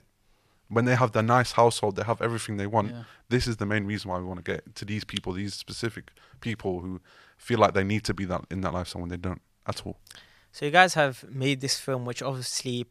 when they have the nice household they have everything they want yeah. this is the main reason why we want to get to these people these specific people who feel like they need to be that in that lifestyle when they don't at all so you guys have made this film which obviously